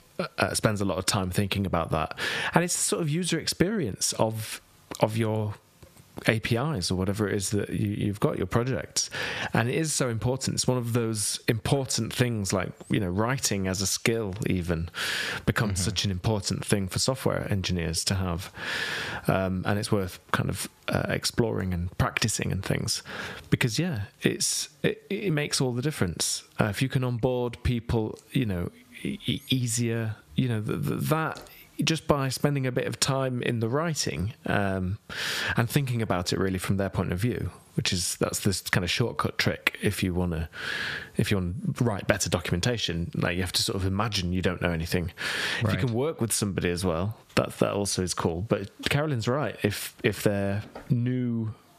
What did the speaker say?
uh, spends a lot of time thinking about that and it's the sort of user experience of of your apis or whatever it is that you, you've got your projects and it is so important it's one of those important things like you know writing as a skill even becomes mm-hmm. such an important thing for software engineers to have um, and it's worth kind of uh, exploring and practicing and things, because yeah, it's it, it makes all the difference uh, if you can onboard people, you know, e- easier, you know, th- th- that just by spending a bit of time in the writing um and thinking about it really from their point of view, which is that's this kind of shortcut trick if you want to, if you want to write better documentation, like you have to sort of imagine you don't know anything. Right. If you can work with somebody as well, that that also is cool. But Carolyn's right, if if they're new